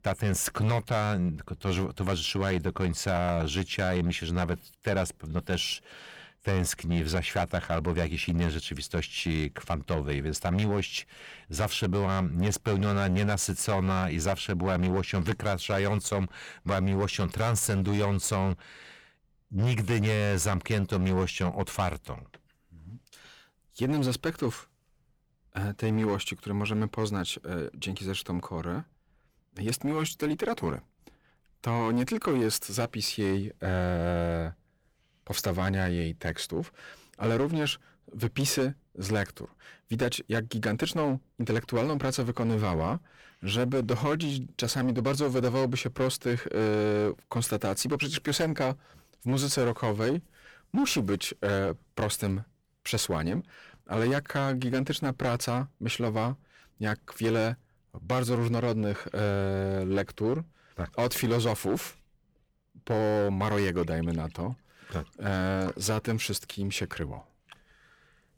ta tęsknota to, towarzyszyła jej do końca życia i myślę, że nawet teraz pewno też tęskni w zaświatach, albo w jakiejś innej rzeczywistości kwantowej. Więc ta miłość zawsze była niespełniona, nienasycona i zawsze była miłością wykraczającą, była miłością transcendującą, nigdy nie zamkniętą miłością otwartą. Jednym z aspektów tej miłości, którą możemy poznać dzięki zresztą Kore, jest miłość do literatury. To nie tylko jest zapis jej... E... Powstawania jej tekstów, ale również wypisy z lektur. Widać, jak gigantyczną intelektualną pracę wykonywała, żeby dochodzić czasami do bardzo wydawałoby się prostych y, konstatacji, bo przecież piosenka w muzyce rockowej musi być y, prostym przesłaniem, ale jaka gigantyczna praca myślowa, jak wiele bardzo różnorodnych y, lektur tak. od filozofów, po Maroego, dajmy na to, tak. Eee, za tym wszystkim się kryło.